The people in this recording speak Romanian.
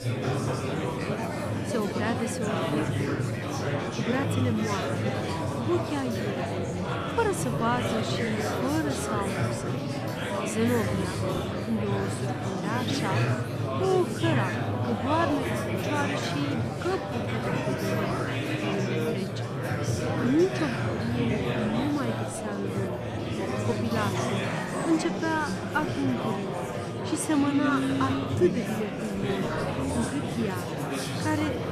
Se oprea de deseori pierdută, cu brațele moarte, cu ochii aiurea, fără să vază și fără să auză. Zenobia, când o surprindea așa, o căra că doarme pe picioare și căpute locul de lene pe unde trece. Nici o bucurie nu mai găsea în lume. Copilașul începea a gânguri și sămăna atât de bine cu Ion, încât ea, care